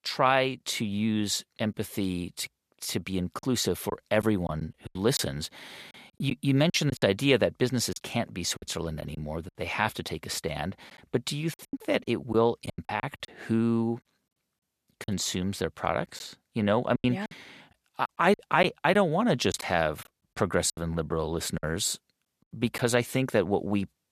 Try to use empathy to to be inclusive for everyone who listens. You you mentioned this idea that businesses can't be Switzerland anymore; that they have to take a stand. But do you think that it will impact who consumes their products? You know, I mean, yeah. I I I don't want to just have progressive and liberal listeners because I think that what we